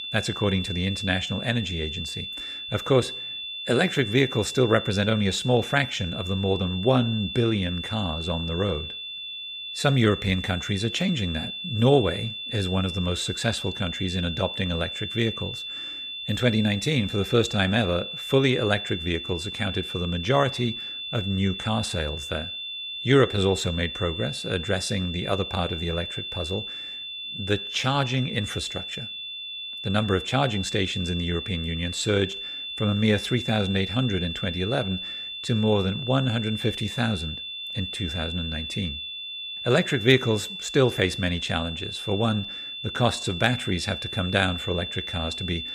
That's according to the International Energy Agency. Of course, electric vehicles still represent only a small fraction of the more than 1 billion cars on the road. Some European countries are changing that. Norway is one of the most successful countries in adopting electric vehicles. In 2019, for the first time ever, fully electric vehicles accounted for the majority of new car sales there. Europe has also made progress, addressing the other part of the electric puzzle the charging infrastructure. The number of charging stations in the European Union surged from a mere 3,800 in 2011 to more than 150,000 in 2019. Electric vehicles still face many challenges. For one, the costs of batteries have to come down for electric cars to be